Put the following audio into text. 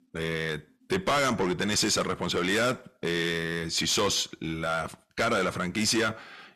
Eh, te pagan porque tenés esa responsabilidad. Eh, si sos la cara de la franquicia